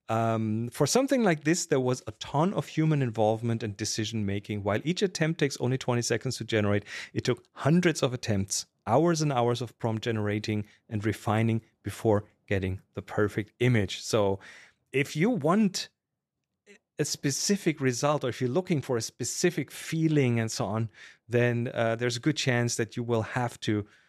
for something like this there was a ton of human involvement and decision making while each attempt takes only 20 seconds to generate it took hundreds of attempts hours and hours of prompt generating and refining before getting the perfect image so if you want a specific result or if you're looking for a specific feeling and so on then uh, there's a good chance that you will have to,